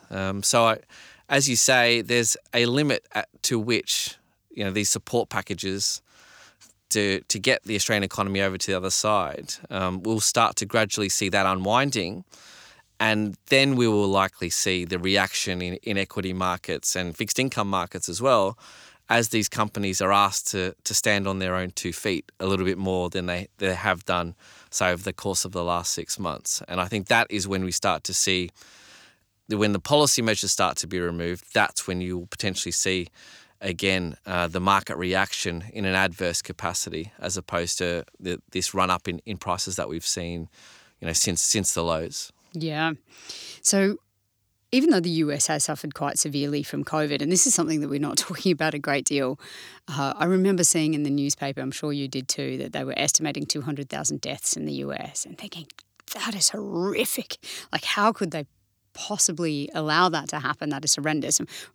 Um, so, I, as you say, there's a limit at, to which, you know, these support packages to, to get the Australian economy over to the other side um, will start to gradually see that unwinding. And then we will likely see the reaction in, in equity markets and fixed income markets as well, as these companies are asked to, to stand on their own two feet a little bit more than they, they have done, say, so over the course of the last six months. And I think that is when we start to see, when the policy measures start to be removed, that's when you will potentially see, again, uh, the market reaction in an adverse capacity as opposed to the, this run up in, in prices that we've seen you know, since, since the lows. Yeah, so even though the U.S. has suffered quite severely from COVID, and this is something that we're not talking about a great deal, uh, I remember seeing in the newspaper—I'm sure you did too—that they were estimating 200,000 deaths in the U.S. and thinking that is horrific. Like, how could they possibly allow that to happen? That is horrendous. And we're